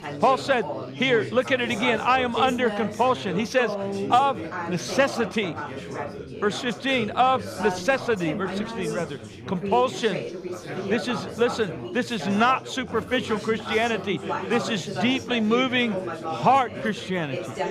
Paul said, here, look at it again, I am under compulsion. He says, of necessity, verse fifteen of necessity, verse sixteen, rather compulsion. this is listen, this is not superficial Christianity. This is deeply moving. Heart Christianity,